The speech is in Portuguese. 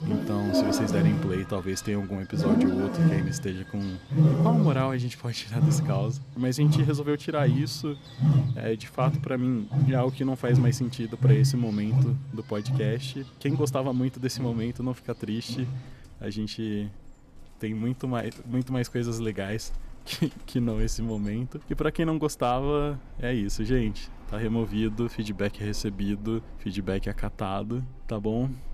então se vocês derem play, talvez tenha algum episódio ou outro que ainda esteja com. E qual moral a gente pode tirar desse caos? Mas a gente resolveu tirar isso. É, de fato, para mim é algo que não faz mais sentido para esse momento do podcast. Quem gostava muito desse momento não fica triste, a gente tem muito mais, muito mais coisas legais. Que, que não esse momento. E para quem não gostava, é isso, gente. Tá removido, feedback recebido, feedback acatado, tá bom?